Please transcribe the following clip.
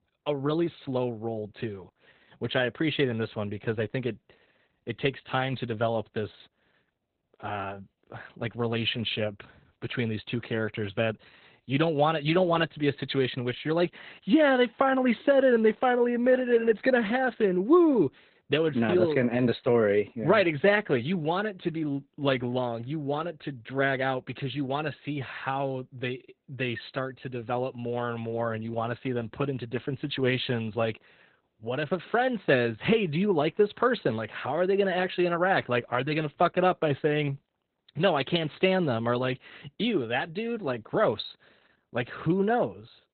a really slow roll too, which I appreciate in this one because I think it it takes time to develop this uh, like relationship between these two characters that you don't want it you don't want it to be a situation in which you're like yeah they finally said it and they finally admitted it and it's gonna happen woo. That would feel. No, that's gonna end the story. Right, exactly. You want it to be like long. You want it to drag out because you want to see how they they start to develop more and more, and you want to see them put into different situations. Like, what if a friend says, "Hey, do you like this person?" Like, how are they gonna actually interact? Like, are they gonna fuck it up by saying, "No, I can't stand them," or like, "Ew, that dude, like, gross." Like, who knows?